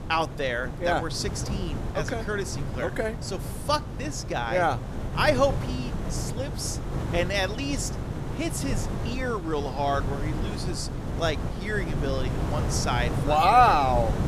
out there yeah. that were 16 okay. as a courtesy clerk. Okay. So fuck this guy. Yeah, I hope he slips and at least. Hits his ear real hard where he loses like hearing ability in one side. For wow!